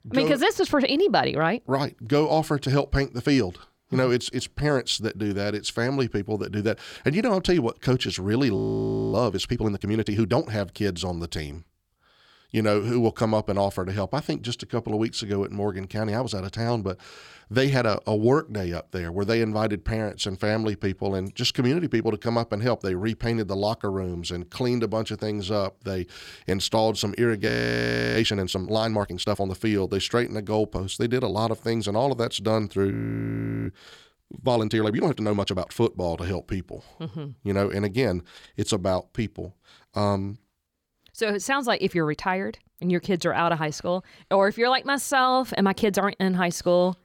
because I mean, this is for anybody, right? Right. Go offer to help paint the field. You know, mm-hmm. it's, it's parents that do that, it's family people that do that. And, you know, I'll tell you what coaches really love is people in the community who don't have kids on the team. You know, who will come up and offer to help. I think just a couple of weeks ago at Morgan County, I was out of town, but they had a, a work day up there where they invited parents and family people and just community people to come up and help. They repainted the locker rooms and cleaned a bunch of things up. They installed some irrigation and some line marking stuff on the field. They straightened the goalposts. They did a lot of things and all of that's done through volunteer labor. You don't have to know much about football to help people. Mm-hmm. You know, and again, it's about people. Um so it sounds like if you're retired and your kids are out of high school, or if you're like myself and my kids aren't in high school,